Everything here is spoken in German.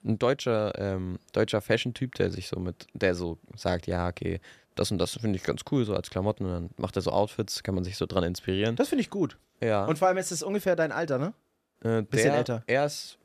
ein deutscher, ähm, deutscher Fashion Typ, der sich so mit, der so sagt, ja, okay, das und das finde ich ganz cool, so als Klamotten und dann macht er so Outfits, kann man sich so dran inspirieren. Das finde ich gut. Ja. Und vor allem ist es ungefähr dein Alter, ne? Äh, der, bisschen älter. Er ist,